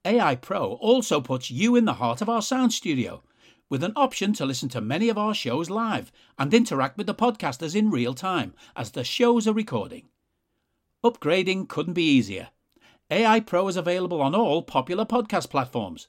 AI Pro also puts you in the heart of our sound studio, with an option to listen to many of our shows live and interact with the podcasters in real time as the shows are recording. Upgrading couldn't be easier. AI Pro is available on all popular podcast platforms,